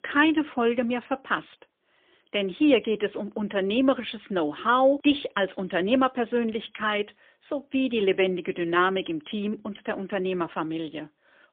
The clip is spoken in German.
keine Folge mehr verpasst. Denn hier geht es um unternehmerisches Know-how, dich als Unternehmerpersönlichkeit sowie die lebendige Dynamik im Team und der Unternehmerfamilie.